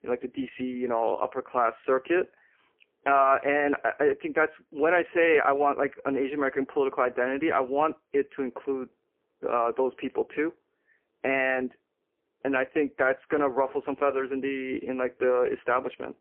in, like the DC, you know, upper class circuit. Uh, and I, I think that's when I say I want like an Asian American political identity, I want it to include, uh, those people too. And, and I think that's gonna ruffle some feathers in the, in like the establishment,